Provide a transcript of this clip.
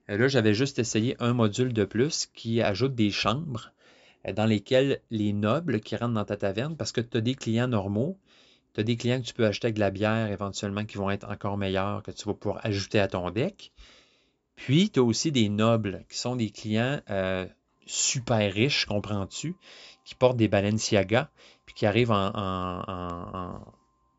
là, j'avais juste essayé un module de plus qui ajoute des chambres dans lesquelles les nobles qui rentrent dans ta taverne, parce que tu as des clients normaux, tu as des clients que tu peux acheter avec de la bière éventuellement, qui vont être encore meilleurs, que tu vas pouvoir ajouter à ton deck. Puis, tu as aussi des nobles qui sont des clients euh, super riches, comprends-tu, qui portent des baleines ciaga, puis qui arrivent en... en, en, en